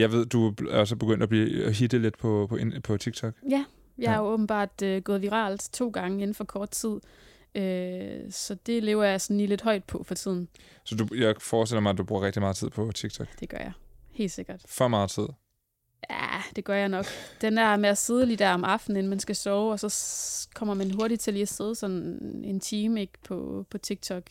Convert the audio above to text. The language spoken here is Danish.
Jeg ved, du er også begyndt at blive hittet lidt på, på, på, på TikTok. Ja, jeg er jo okay. åbenbart uh, gået viralt to gange inden for kort tid. Uh, så det lever jeg sådan lidt højt på for tiden. Så du, jeg forestiller mig, at du bruger rigtig meget tid på TikTok. Det gør jeg. Helt sikkert. For meget tid. Ja, det gør jeg nok. Den er med at sidde lige der om aftenen, inden man skal sove, og så kommer man hurtigt til lige at sidde sådan en time ikke på, på TikTok